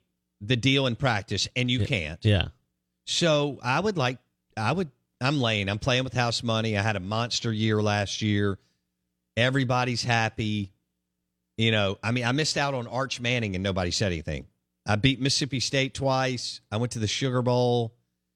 the deal in practice and you can't, yeah. So I would like I would I'm laying I'm playing with house money. I had a monster year last year everybody's happy you know i mean i missed out on arch manning and nobody said anything i beat mississippi state twice i went to the sugar bowl